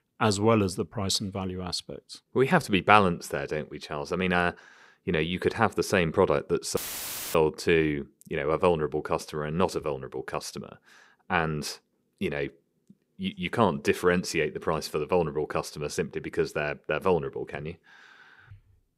as well as the price and value aspects. We have to be balanced there, don't we, Charles? I mean, uh, you know, you could have the same product that's sold to you know a vulnerable customer and not a vulnerable customer, and you know, you, you can't differentiate the price for the vulnerable customer simply because they're they're vulnerable, can you?